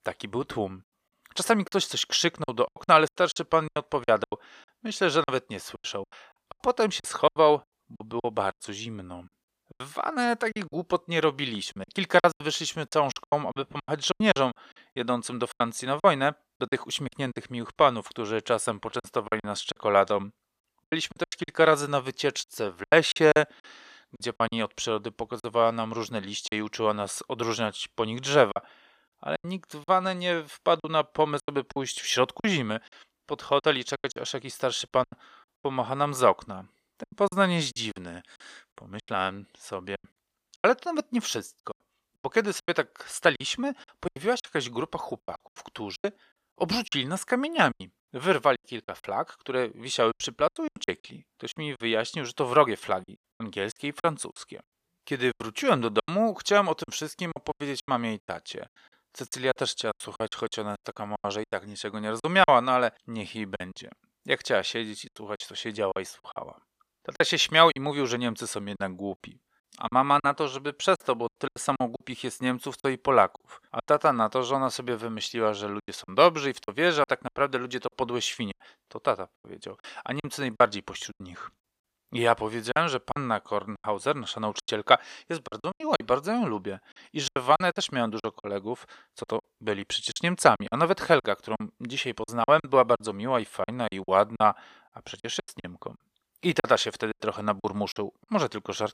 taki był tłum. Czasami ktoś coś krzyknął do okna, ale starszy pan nie odpowiadał. Myślę, że nawet nie słyszał. A potem się schował, bo było bardzo zimno. W Wane takich głupot nie robiliśmy. Kilka razy wyszliśmy całą szkołą, aby pomachać żołnierzom jedącym do Francji na wojnę, do tych uśmiechniętych miłych panów, którzy czasem poczęstowali nas czekoladą. Byliśmy też kilka razy na wycieczce w lesie, gdzie pani od przyrody pokazywała nam różne liście i uczyła nas odróżniać po nich drzewa ale nikt wane nie wpadł na pomysł, aby pójść w środku zimy pod hotel i czekać, aż jakiś starszy pan pomocha nam z okna. Ten poznanie jest dziwny, pomyślałem sobie. Ale to nawet nie wszystko, bo kiedy sobie tak staliśmy, pojawiła się jakaś grupa chłopaków, którzy obrzucili nas kamieniami. Wyrwali kilka flag, które wisiały przy placu i uciekli. Ktoś mi wyjaśnił, że to wrogie flagi, angielskie i francuskie. Kiedy wróciłem do domu, chciałem o tym wszystkim opowiedzieć mamie i tacie. Cecylia też chciała słuchać, choć ona jest taka mała, że i tak niczego nie rozumiała, no ale niech jej będzie. Jak chciała siedzieć i słuchać, to siedziała i słuchała. Tata się śmiał i mówił, że Niemcy są jednak głupi. A mama na to, żeby przez to, bo tyle samo głupich jest Niemców co i Polaków. A tata na to, że ona sobie wymyśliła, że ludzie są dobrzy i w to wierzy, a tak naprawdę ludzie to podłe świnie. To tata powiedział, a Niemcy najbardziej pośród nich. Ja powiedziałem, że panna Kornhauser, nasza nauczycielka, jest bardzo miła i bardzo ją lubię. I że wane też miałem dużo kolegów, co to byli przecież Niemcami, a nawet Helga, którą dzisiaj poznałem, była bardzo miła i fajna i ładna, a przecież jest Niemką. I tata się wtedy trochę na burmuszył, może tylko